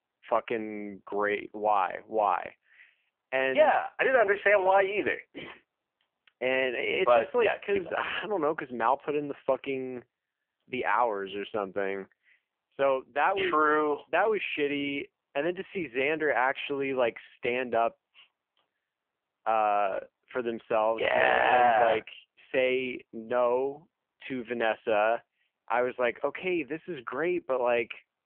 fucking great why why and yeah i didn't understand why either and it's but, just like because yeah, i don't know because mal put in the fucking the hours or something so that was true that was shitty and then to see xander actually like stand up uh for themselves yeah. and, and like say no to vanessa i was like okay this is great but like